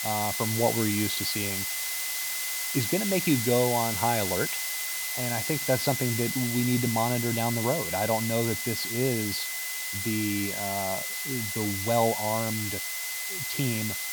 from what we're used to seeing is going to make you go on high alert. And I think that's something that we need to monitor down the road. I don't know that this is the uh, the well armed team